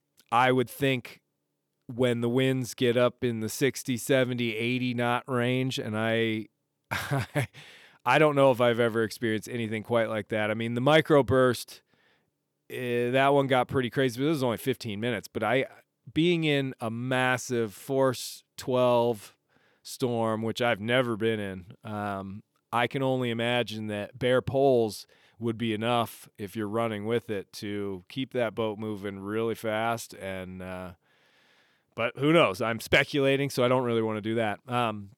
i would think when the winds get up in the 60 70 80 knot range and i i don't know if i've ever experienced anything quite like that i mean the microburst eh, that one got pretty crazy but it was only 15 minutes but i being in a massive force 12 storm which i've never been in um, i can only imagine that bare poles would be enough if you're running with it to keep that boat moving really fast and uh but who knows? I'm speculating, so I don't really want to do that um